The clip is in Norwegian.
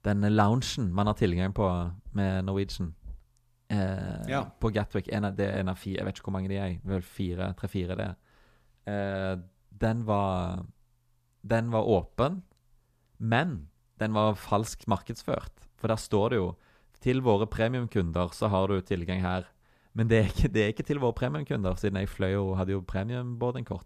den loungen man har tilgang på med Norwegian uh, ja. på Gatwick en av, det er en av fire, Jeg vet ikke hvor mange de er, vel fire, tre, fire det er, fire-tre-fire, det. Den var Den var åpen, men den var falskt markedsført. For der står det jo. 'Til våre premiumkunder, så har du tilgang her'. Men det er ikke, det er ikke 'til våre premiumkunder', siden jeg fløy og hadde jo